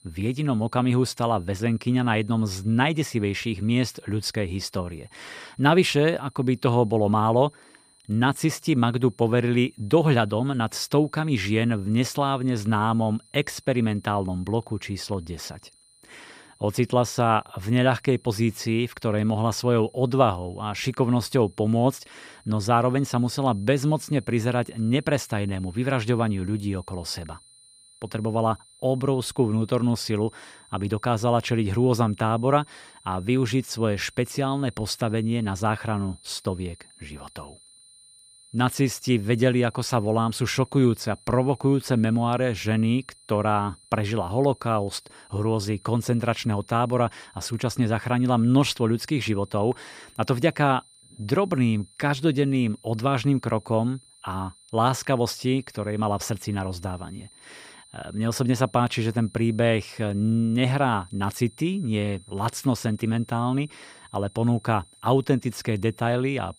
v jedinom okamihu stala väzenkyňa na jednom z najdesivejších miest ľudskej histórie. Navyše, ako by toho bolo málo, nacisti Magdu poverili dohľadom nad stovkami žien v neslávne známom experimentálnom bloku číslo 10. Ocitla sa v neľahkej pozícii, v ktorej mohla svojou odvahou a šikovnosťou pomôcť, no zároveň sa musela bezmocne prizerať neprestajnému vyvražďovaniu ľudí okolo seba. Potrebovala obrovskú vnútornú silu, aby dokázala čeliť hrôzam tábora a využiť svoje špeciálne postavenie na záchranu stoviek životov. Nacisti vedeli, ako sa volám, sú šokujúce a provokujúce memoáre ženy, ktorá prežila holokaust, hrôzy koncentračného tábora a súčasne zachránila množstvo ľudských životov. A to vďaka drobným, každodenným, odvážnym krokom a láskavosti, ktoré mala v srdci na rozdávanie. Mne osobne sa páči, že ten príbeh nehrá na city, nie je lacno sentimentálny, ale ponúka autentické detaily a